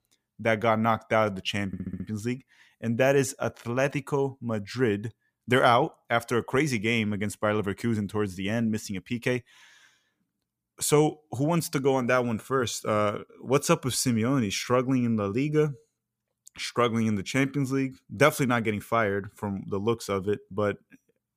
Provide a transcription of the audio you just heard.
that got knocked out of the Champions League, and that is Atletico Madrid. They're out after a crazy game against Barcelona towards the end, missing a PK. So, who wants to go on that one first? Uh, what's up with Simeone struggling in La Liga? Struggling in the Champions League, definitely not getting fired from the looks of it. But